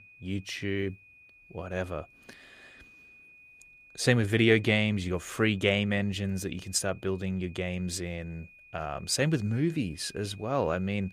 YouTube, whatever. Same with video games; you've got free game engines that you can start building your games in. Um, same with movies as well. I mean